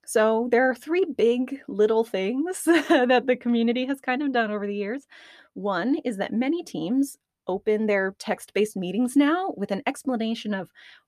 So there are three big little things that the community has kind of done over the years. One is that many teams. Open their text based meetings now with an explanation of